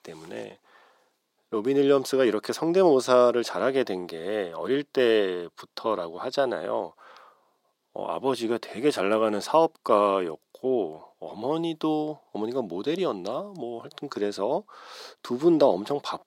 로빈 윌리엄스가 이렇게 성대 모사를 잘하게 된게 어릴 때부터라고 하잖아요. 어, 아버지가 되게 잘나가는 사업가였고. 어머니도 어머니가 모델이었나 뭐 하여튼 그래서 두분다 엄청